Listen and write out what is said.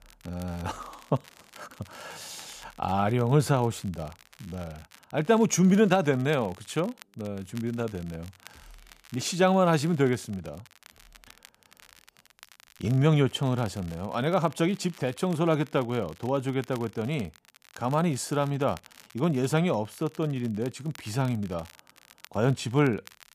에. 아령을 사오신다. 네. 아 일단 뭐 준비는 다 됐네요, 그렇죠? 네, 준비는 다 됐네요. 이제 시작만 하시면 되겠습니다. 익명 요청을 하셨네요. 아내가 갑자기 집 대청소를 하겠다고 해요. 도와주겠다고 했더니 가만히 있으랍니다. 이건 예상이 없었던 일인데 지금 비상입니다. 과연 집을